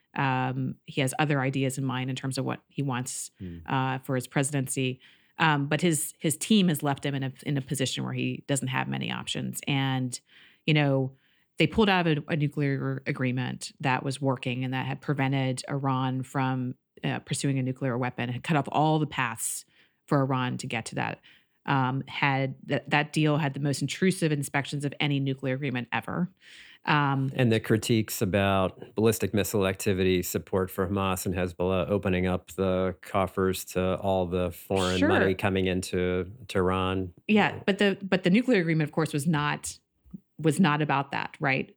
he has other ideas in mind in terms of what he wants hmm. uh, for his presidency. Um, but his his team has left him in a in a position where he doesn't have many options. And you know, they pulled out of a, a nuclear agreement that was working and that had prevented Iran from uh, pursuing a nuclear weapon. and had cut off all the paths for Iran to get to that um, had th- that deal had the most intrusive inspections of any nuclear agreement ever. Um, and the critiques about ballistic missile activity, support for Hamas and Hezbollah opening up the coffers to all the foreign sure. money coming into Tehran. Yeah, but the but the nuclear agreement of course was not Was not about that, right?